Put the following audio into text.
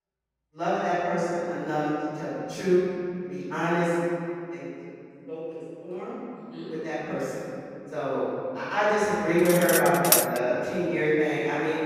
loving that person enough to tell the truth, to be honest, and to, to go through the storm mm-hmm. with that person. So, I disagree with her about the, the 10 year thing. I mean,